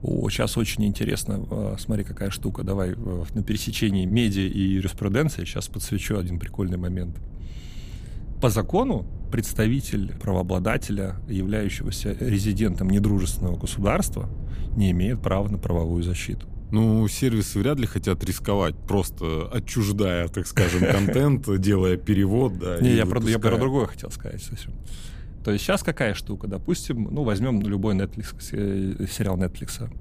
О, сейчас очень интересно, смотри, какая штука. Давай на пересечении медиа и юриспруденции сейчас подсвечу один прикольный момент. По закону представитель правообладателя, являющегося резидентом недружественного государства, не имеет права на правовую защиту. Ну, сервисы вряд ли хотят рисковать, просто отчуждая, так скажем, контент, делая перевод. Нет, я про другое хотел сказать совсем. То есть сейчас какая штука? Допустим, ну, возьмем любой Netflix, сериал Netflix.